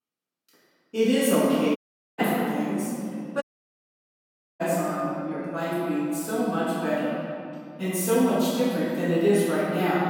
It is okay to plan for things, but bets on your life being so much better and so much different than it is right now.